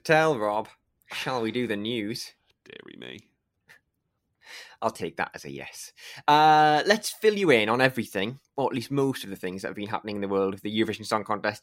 tell, Rob, shall we do the news, Deary me? I'll take that as a yes. Uh, let's fill you in on everything, or at least most of the things that have been happening in the world of the Eurovision Song